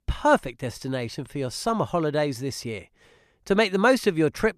perfect destination for your summer holidays this year. To make the most of your trip,